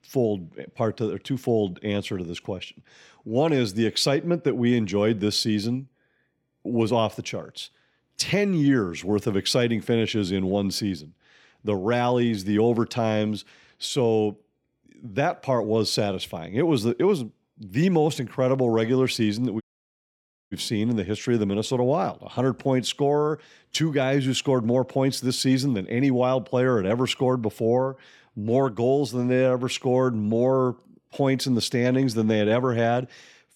fold part to twofold answer to this question one is the excitement that we enjoyed this season was off the charts ten years worth of exciting finishes in one season the rallies the overtimes so that part was satisfying it was the, it was the most incredible regular season that we've seen in the history of the Minnesota Wild. 100 point scorer, two guys who scored more points this season than any wild player had ever scored before, more goals than they had ever scored, more points in the standings than they had ever had,